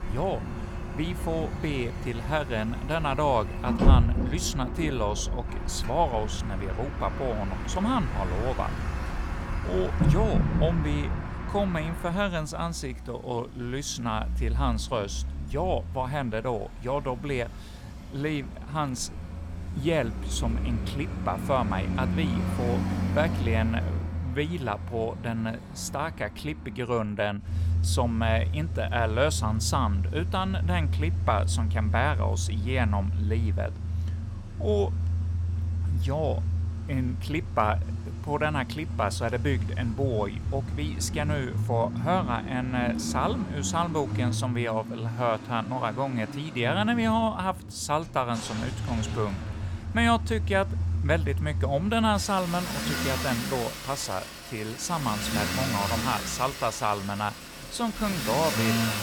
Ja! Vi får be till Herren denna dag att han lyssnar till oss och svarar oss när vi ropar på honom, som han har lovat. Och ja, om vi kommer inför Herrens ansikte och lyssnar till hans röst, ja, vad händer då? Ja, då blir liv hans hjälp som en klippa för mig, att vi får verkligen vila på den starka klippgrunden som inte är lösan sand, utan den klippa som kan bära oss igenom livet. Och ja en klippa, på denna klippa så är det byggd en boj och vi ska nu få höra en salm ur salmboken som vi har väl hört här några gånger tidigare när vi har haft saltaren som utgångspunkt. Men jag tycker att väldigt mycket om den här salmen och tycker att den då passar tillsammans med många av de här psaltarpsalmerna som kung David